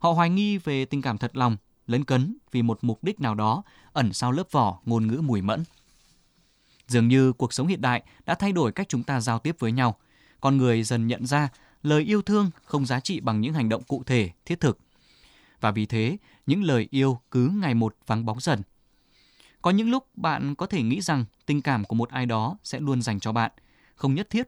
Họ hoài nghi về tình cảm thật lòng, lấn cấn vì một mục đích nào đó ẩn sau lớp vỏ ngôn ngữ mùi mẫn dường như cuộc sống hiện đại đã thay đổi cách chúng ta giao tiếp với nhau con người dần nhận ra lời yêu thương không giá trị bằng những hành động cụ thể thiết thực và vì thế những lời yêu cứ ngày một vắng bóng dần có những lúc bạn có thể nghĩ rằng tình cảm của một ai đó sẽ luôn dành cho bạn không nhất